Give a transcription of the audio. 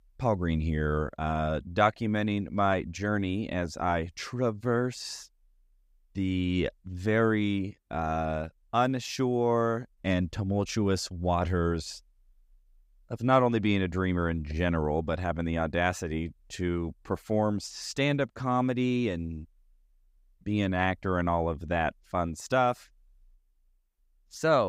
Paul Green here, uh, documenting my journey as I traverse the very uh, unsure and tumultuous waters of not only being a dreamer in general but having the audacity to perform stand-up comedy and be an actor and all of that fun stuff so